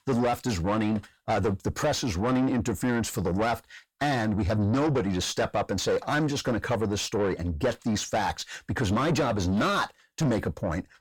the left is running. Uh, the the press is running interference for the left, and we have nobody to step up and say, "I'm just going to cover this story and get these facts." Because my job is not to make a point;